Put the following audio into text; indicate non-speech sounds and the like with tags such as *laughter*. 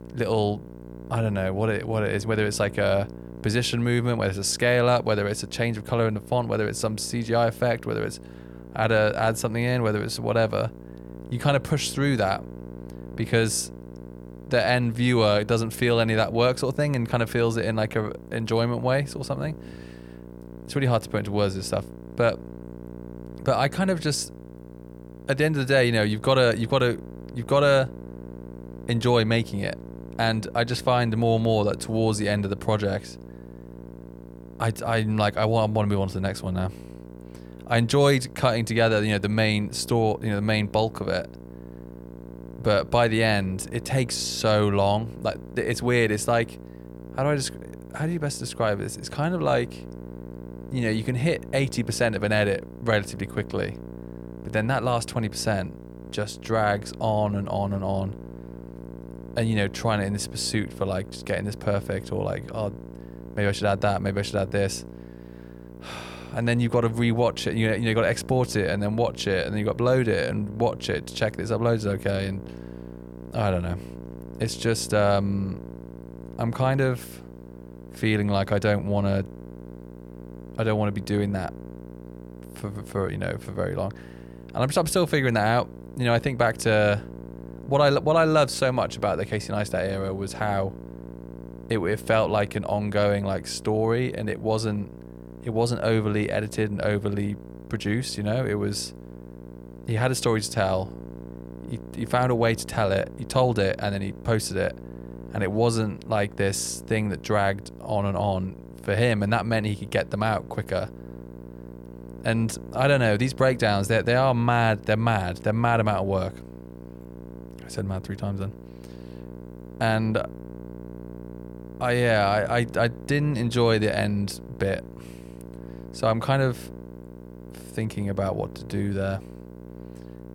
little I don't know what it what it is, whether it's like a position movement, whether it's a scale up, whether it's a change of color in the font, whether it's some CGI effect, whether it's add a add something in, whether it's whatever. You kind of push through that because the end viewer doesn't feel any of that work sort of thing and kind of feels it in like a enjoyment way or something it's really hard to put into words this stuff but but i kind of just at the end of the day you know you've got to you've got to you've got to enjoy making it and i just find more and more that towards the end of the project i i'm like i want, I want to move on to the next one now i enjoyed cutting together you know the main store you know the main bulk of it but by the end, it takes so long. Like it's weird. It's like, how do I just? Desc- how do you best describe this? It's kind of like, you know, you can hit eighty percent of an edit relatively quickly, but then that last twenty percent just drags on and on and on. And you know, trying it in this pursuit for like just getting this perfect, or like, oh, maybe I should add that. Maybe I should add this. *sighs* And then you've got to rewatch it. You know, you've got to export it and then watch it and then you've got to upload it and watch it to check that it's uploaded okay. And I don't know. It's just, um, I'm kind of feeling like I don't want to, I don't want to be doing that for, for, for you know, for very long. And I'm, just, I'm still figuring that out. You know, I think back to what I, what I loved so much about the Casey Neistat era was how it it felt like an ongoing like story and it wasn't, it wasn't overly edited and overly produced, you know? It was he had a story to tell. He he found a way to tell it. He told it and then he posted it. And it wasn't like this thing that dragged on and on for him. And that meant he could get them out quicker. And I don't know, these breakdowns, they they are mad they're mad. They're mad amount of work. I said mad three times then. And I yeah, I I, I didn't enjoy the end bit. So I'm kind of thinking about what to do there,